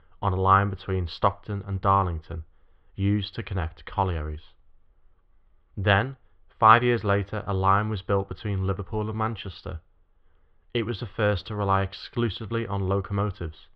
on a line between Stockton and Darlington, used to connect collieries. Then, five years later, a line was built between Liverpool and Manchester. It was the first to rely exclusively on locomotives,